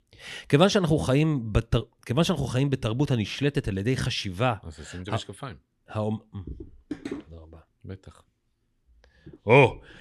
כיוון שאנחנו חיים בתרבות הנשלטת על ידי חשיבה... אז עושים את זה משקפיים. תודה רבה. בטח. או,